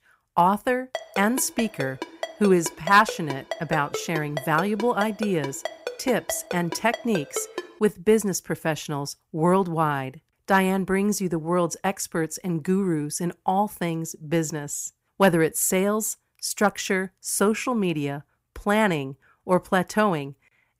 author, and speaker who is passionate about sharing valuable ideas, tips, and techniques with business professionals worldwide. Diane brings you the world's experts and gurus in all things business, whether it's sales, structure, social media, planning, or plateauing,